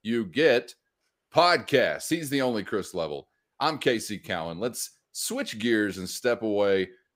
you get podcasts. He's the only Chris Level. I'm Casey Cowan. Let's switch gears and step away.